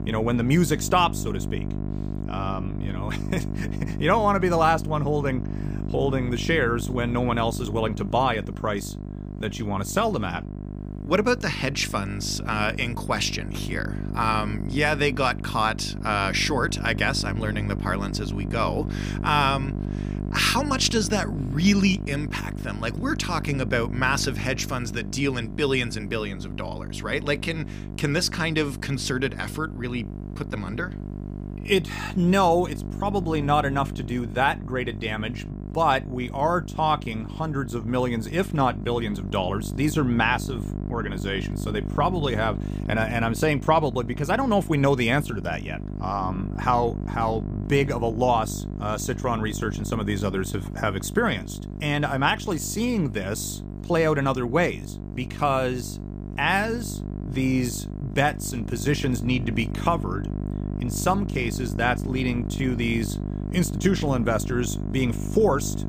you know, when the music stops, so to speak? Um, you know, you don't want to be the last one holding. Holding the shares when no one else is willing to buy at the price that you want to sell them at. What about the hedge funds uh, in question here? Um, yeah, they got caught uh, short, I guess. I'm learning the parlance as we go. Um, how much does that really impact them? Like, we're talking about massive hedge funds that deal in billions and billions of dollars, right? Like, can, can this kind of concerted effort really put them under? it no it's probably not enough to do that great a damage but we are talking hundreds of millions if not billions of dollars these are massive organizations so they probably have and, I, and i'm saying probably because i don't know if we know the answer to that yet um, how, how big of a loss uh, citron research and some of these others have, have experienced and i'm actually seeing this play out in other ways because as these bets and positions need to be covered in some cases, that's leading to these institutional investors being forced